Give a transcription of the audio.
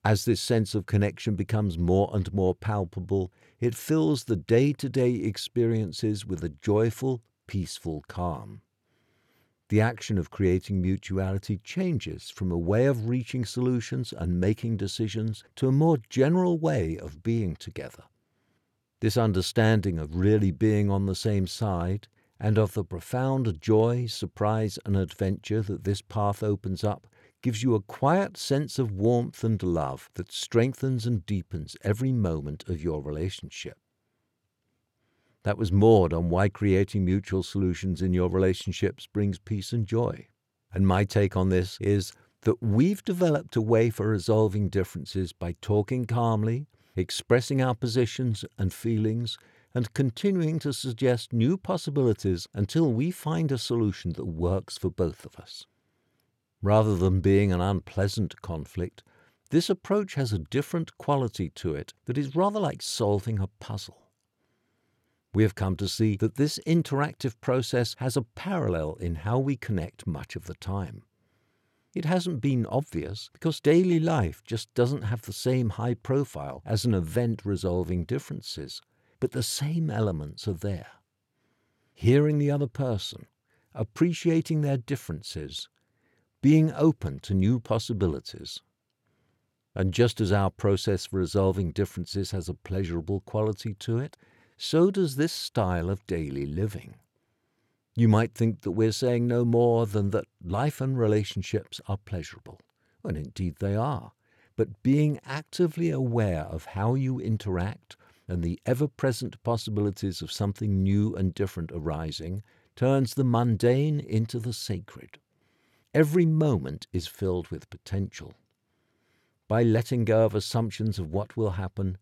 As this sense of connection becomes more and more palpable, it fills the day-to-day experiences with a joyful, peaceful calm. The action of creating mutuality changes from a way of reaching solutions and making decisions to a more general way of being together. This understanding of really being on the same side and of the profound joy, surprise and adventure that this path opens up Gives you a quiet sense of warmth and love that strengthens and deepens every moment of your relationship. That was Maud on why creating mutual solutions in your relationships brings peace and joy. And my take on this is that we've developed a way for resolving differences by talking calmly, expressing our positions and feelings, and continuing to suggest new possibilities until we find a solution that works for both of us. Rather than being an unpleasant conflict, this approach has a different quality to it that is rather like solving a puzzle. We have come to see that this interactive process has a parallel in how we connect much of the time. It hasn't been obvious because daily life just doesn't have the same high profile as an event resolving differences, but the same elements are there. Hearing the other person, appreciating their differences, being open to new possibilities. And just as our process for resolving differences has a pleasurable quality to it, so does this style of daily living. You might think that we're saying no more than that life and relationships are pleasurable, well, and indeed they are. But being actively aware of how you interact and the ever present possibilities of something new and different arising turns the mundane into the sacred. Every moment is filled with potential. By letting go of assumptions of what will happen,